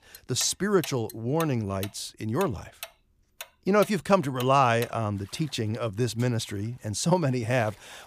the spiritual warning lights in your life. You know, if you've come to rely on the teaching of this ministry, and so many have,